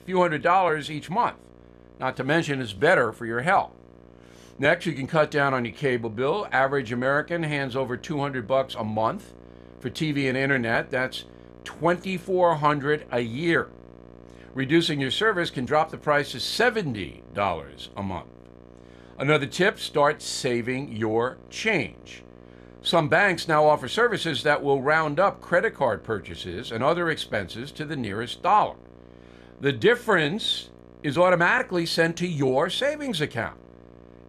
few hundred dollars each month, not to mention it's better for your health. Next, you can cut down on your cable bill. Average American hands over 200 bucks a month for TV and internet. That's 2400 a year. Reducing your service can drop the price to $70 a month another tip start saving your change some banks now offer services that will round up credit card purchases and other expenses to the nearest dollar the difference is automatically sent to your savings account